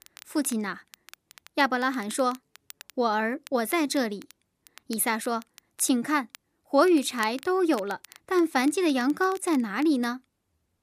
父亲呐、啊。”亚伯拉罕说：“我儿，我在这里。”以撒说：“请看。”火与柴都有了，但燔祭的羊羔在哪里呢